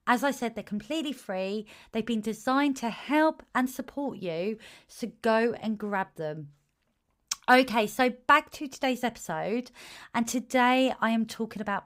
As I said, they're completely free. They've been designed to help and support you. So go and grab them. Okay, so back to today's episode. And today I am talking about